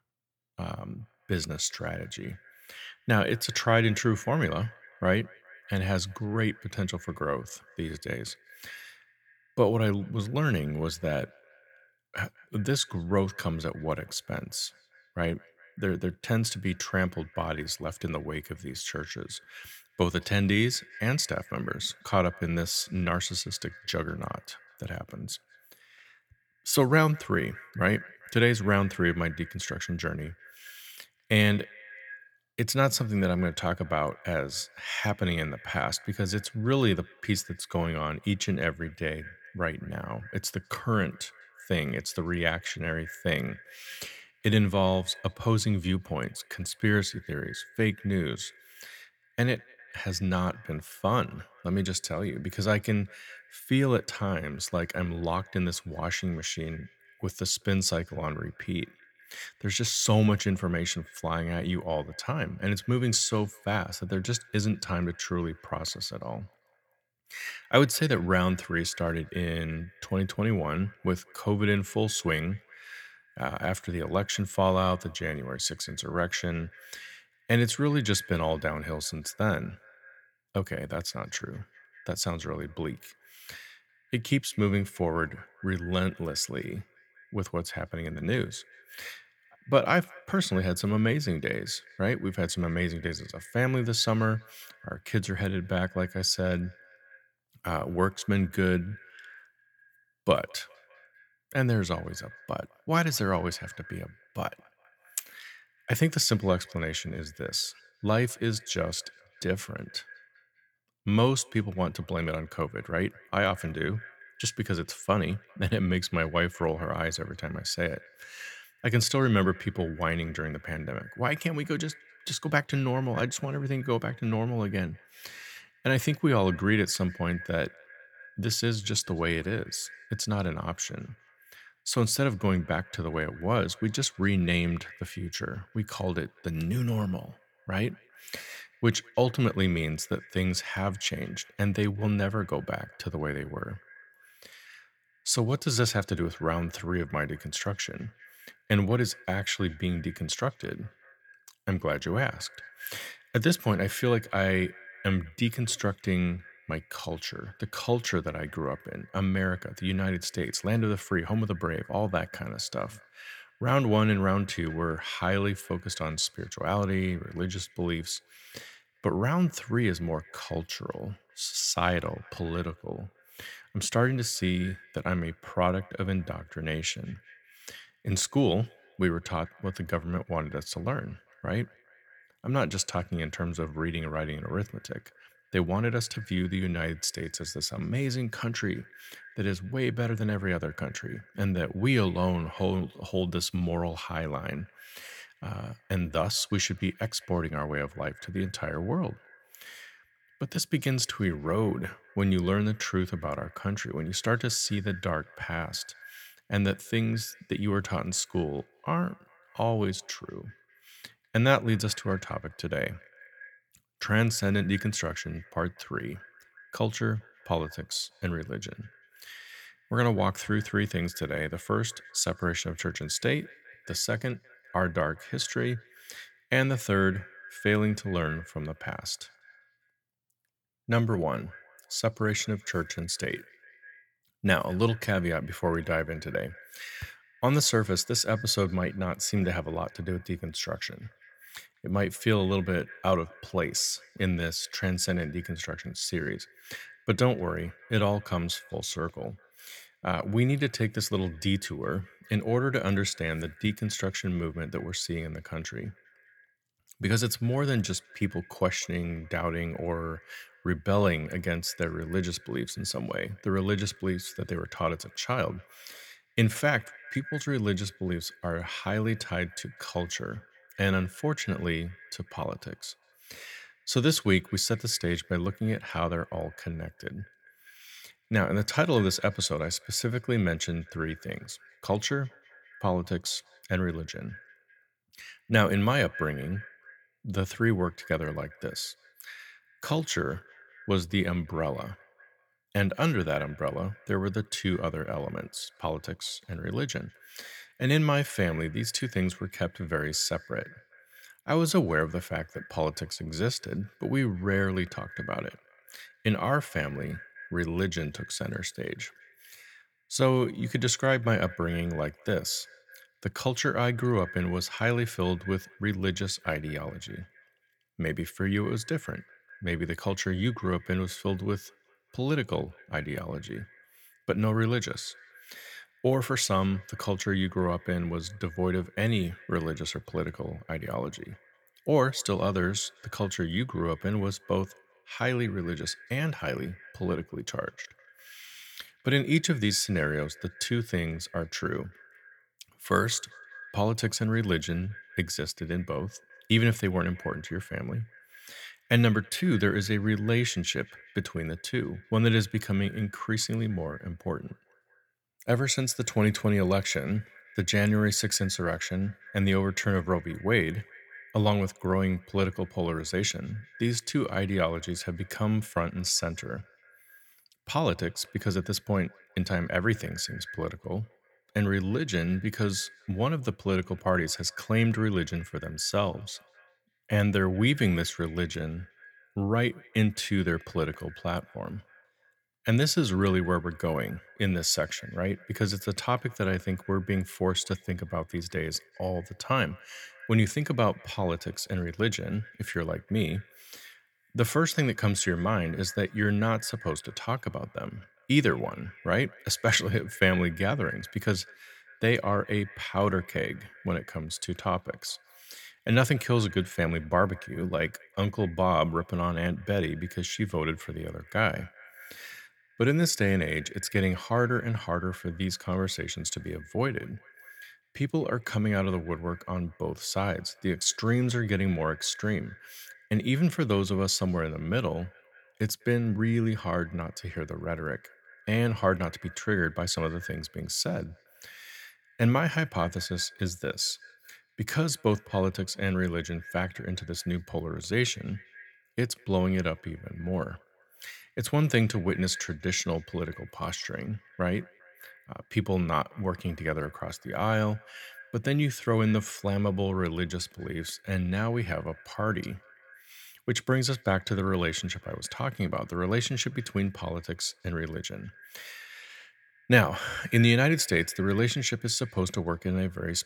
business strategy. Now, it's a tried and true formula, right? And has great potential for growth these days. But what I was learning was that this growth comes at what expense? Right? There, there tends to be trampled bodies left in the wake of these churches, both attendees and staff members caught up in this narcissistic juggernaut that happens. So round three, right? Today's round three of my deconstruction journey. And it's not something that I'm going to talk about as happening in the past because it's really the piece that's going on each and every day right now. It's the current thing, it's the reactionary thing. It involves opposing viewpoints, conspiracy theories, fake news. And it has not been fun, let me just tell you, because I can feel at times like I'm locked in this washing machine with the spin cycle on repeat. There's just so much information flying at you all the time, and it's moving so fast that there just isn't time to truly process it all. I would say that round three started in 2021 with COVID in full swing uh, after the election fallout, the January 6th insurrection, and it's really just been all downhill since then. Okay, that's not true. That sounds really bleak. It keeps moving forward relentlessly with what's happening in the news. But I've personally had some amazing days, right? We've had some amazing days as a family this summer. Our kids are headed back, like I said. Uh, work's been good. But, and there's always a but. Why does there always have to be a but? I think the simple explanation is this life is just different. Most people want to blame it on COVID, right? I often do, just because it's funny and it makes my wife roll her eyes every time I say it. I can still remember people whining during the pandemic. Why can't we go just, just go back to normal? I just want everything to go back to normal again. And I think we all agreed at some point that this is just the way it is. It's not an option. So instead of going back to the way it was, we just renamed the future. We called it the new normal, right? Which ultimately means that things have changed and they will never go back to the way they were. So, what does this have to do with round three of my deconstruction? and what is actually being deconstructed i'm glad you asked at this point i feel like i am deconstructing my culture the culture that i grew up in america the united states land of the free home of the brave all that kind of stuff round 1 and round 2 were highly focused on spirituality religious beliefs but round 3 is more cultural societal political i'm starting to see that i'm a product of indoctrination in school, we were taught what the government wanted us to learn, right? I'm not just talking in terms of reading and writing and arithmetic. They wanted us to view the United States as this amazing country that is way better than every other country, and that we alone hold, hold this moral high line, uh, and thus we should be exporting our way of life to the entire world. But this begins to erode when you learn the truth about our country, when you start to see the dark past. And that things that you are taught in school aren't always true. And that leads us to our topic today Transcendent Deconstruction, Part Three Culture, Politics, and Religion. We're gonna walk through three things today the first, separation of church and state, the second, our dark history, and the third, failing to learn from the past. Number one, separation of church and state. Now, a little caveat before we dive in today. On the surface, this episode might not seem to have a lot to do with deconstruction. It might feel a little bit out of place in this transcendent deconstruction series, but don't worry, it all comes full circle. Uh, we need to take this little detour in order to understand the deconstruction movement that we're seeing in the country. Because it's more than just people questioning, doubting, or rebelling against their religious beliefs in some way, the religious beliefs that they were taught as a child. In fact, people's religious beliefs are highly tied to culture and, unfortunately, to politics. So this week, we set the stage by looking at how they're all connected. Now, in the title of this episode, I specifically mentioned three things culture, politics, and religion. Now, in my upbringing, the three work together like this. Culture was the umbrella, and under that umbrella, there were the two other elements politics and religion. And in my family, these two things were kept very separate. I was aware of the fact that politics existed, but we rarely talked about it. In our family, religion took center stage. So you could describe my upbringing like this. The culture I grew up in was highly filled with religious ideology. Maybe for you it was different. Maybe the culture you grew up in was filled with political ideology, but no religious. Or for some, the culture you grew up in was devoid of any religious or political ideology. Or still others, the culture you grew up in was both highly religious and highly politically charged. But in each of these scenarios, the two things are true. First, politics and religion existed in both, even if they weren't important to your family. And number two, there is a relationship between the two, one that is becoming increasingly more important. Ever since the 2020 election, the January 6th insurrection, and the overturn of Roe v. Wade, along with growing political polarization, these two ideologies have become front and center. Politics, because at this point in time, everything seems political. And religion, because one of the political parties has claimed religion for themselves. And they're weaving this religion right into their political platform. And this is really where we're going in this section, right? Because it's a topic that I think we're being forced to think about these days all the time. When you think about politics and religion, if you're like me, the first thing that comes to your mind is that you're not supposed to talk about them. Either one, right? Especially at family gatherings, because they are a powder keg when it comes to topics. And nothing kills a good family barbecue like Uncle Bob ripping on Aunt Betty because she voted for the other guy. But in this day and age, it's getting harder and harder for these conversations to be avoided. People are coming out of the woodwork on both sides. The extremes are getting more extreme. And even for those of us somewhere in the middle, it's been really hard not to hear the rhetoric. And hard not to be triggered by some of the things being said. And my hypothesis is this because both politics and religion factor into this new polarization, it's blowing it up even more. It's one thing to witness traditional political posturing, right? Uh, people not working together across the aisle, but then you throw in the flammable religious beliefs, and now we have a party which brings us back to the relationship i was talking about the relationship between politics and religion now in the united states the relationship is supposed to work in a very